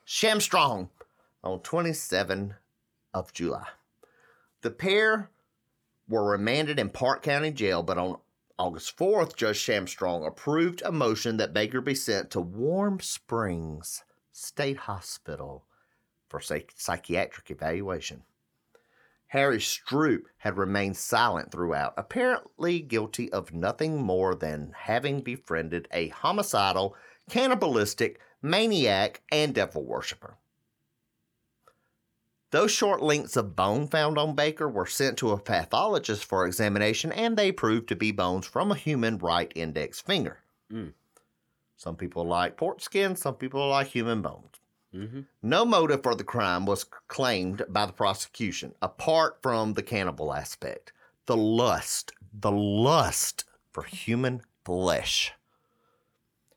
Shamstrong on 27th of July. The pair were remanded in Park County Jail, but on August 4th, Judge Shamstrong approved a motion that Baker be sent to Warm Springs State Hospital for psychiatric evaluation. Harry Stroop had remained silent throughout, apparently guilty of nothing more than having befriended a homicidal, cannibalistic, maniac, and devil worshiper. Those short lengths of bone found on Baker were sent to a pathologist for examination, and they proved to be bones from a human right index finger. Mm. Some people like pork skin, some people like human bones. Mm-hmm. No motive for the crime was claimed by the prosecution, apart from the cannibal aspect, the lust, the lust for human flesh.